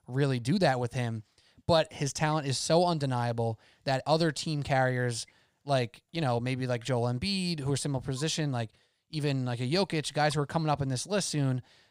really do that with him. But his talent is so undeniable that other team carriers, like you know maybe like Joel Embiid, who are similar position, like even like a Jokic, guys who are coming up in this list soon,